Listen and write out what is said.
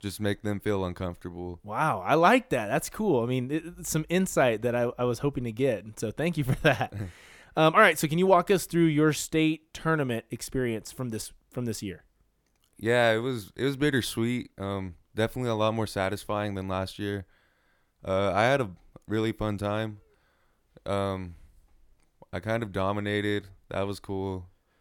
just make them feel uncomfortable wow i like that that's cool i mean it's some insight that I, I was hoping to get so thank you for that Um, all right so can you walk us through your state tournament experience from this from this year yeah it was it was bittersweet um definitely a lot more satisfying than last year uh i had a really fun time um I kind of dominated. That was cool.